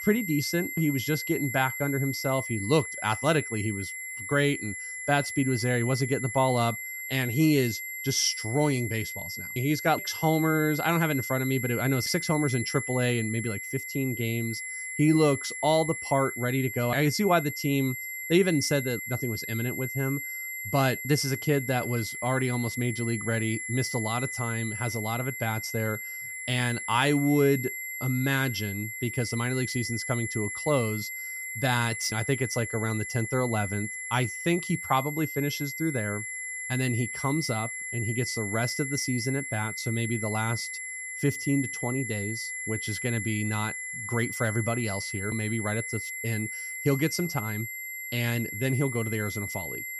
pretty decent he was just getting back under himself he looked athletically he was great and bad speed was there he wasn't getting the ball up and he is destroying baseballs now. He's got six homers. I don't have it in front of me, but I know six homers AAA in AAA and maybe like 15 games. He looks all the part, ready to go. I can see why the team, they even said that nothing was imminent with him, but this is a kid that was already almost major league ready, missed a lot of time, has a lot of at-bats there. And I would imagine, because the minor league season's coming to a close, that I think it's like around the 10th or 11th. I think he probably finishes through there. And then he comes up and he gets the rest of the season at bats. So maybe the last 15 to 20 days, which is going to be not great for everybody else here, maybe right at the end, he'll get some time and then he'll go to the Arizona Fall League.